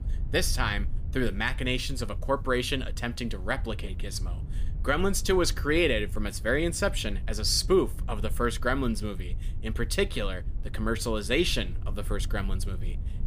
this time through the machinations of a corporation attempting to replicate Gizmo. Gremlins 2 was created from its very inception as a spoof of the first Gremlins movie, in particular, the commercialization of the first Gremlins movie,